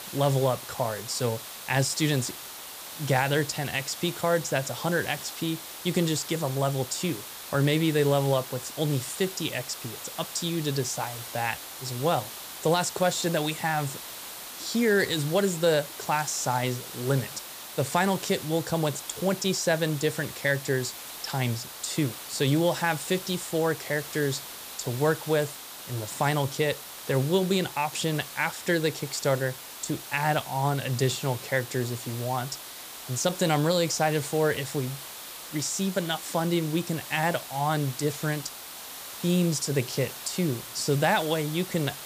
level up cards. So as students. Gather 10 XP cards that's 100 XP. You can just give them level two, or maybe they level up with only 50 XP. It's up to you to decide that as well. The last question that we have here is What is the class size limit? The final kit will come with 27 different characters times two, so you will have 54 characters to work with in the final kit. There will be an option after the Kickstarter to add on additional characters if you want. And something I'm really excited for if we receive enough funding, we can add on different themes to the kit too. So that way you can